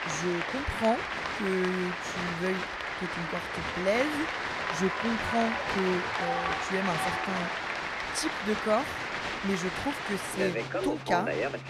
Je comprends que tu veuilles que ton corps te plaise. Je comprends que euh, tu aimes un certain type de corps. Mais je trouve que c'est ton cas.